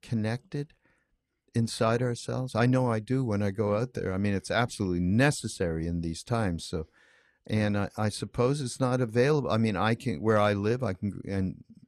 connected? inside ourselves. I know I do when I go out there. I mean it's absolutely necessary in these times. So and I, I suppose it's not available. I mean I can where I live I can and